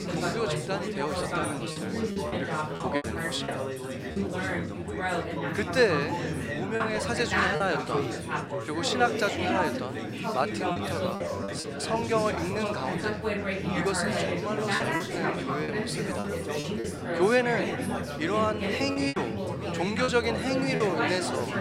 종교 집단이 되어 있었다는 것을 우리가 보게 되는 것입니다. 그때 무명의 사제 중에 하나였던 그리고 신학자 중에 하나였던 마틴 루터가 성경을 읽는 가운데 이것은 정말로 잘못된 교회의 모습이다. 교회는 이러한 행위로 종교적인 행위로 인해서